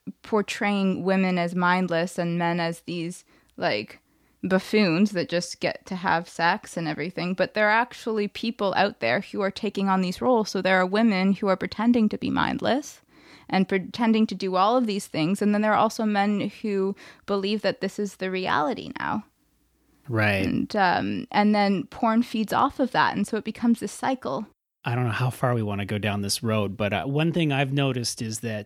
portraying women as mindless and men as these like buffoons that just get to have sex and everything, but there are actually people out there who are taking on these roles. So there are women who are pretending to be mindless and pretending to do all of these things, and then there are also men who believe that this is the reality now. Right. And um, and then porn feeds off of that and so it becomes this cycle. I don't know how far we want to go down this road, but one thing I've noticed is that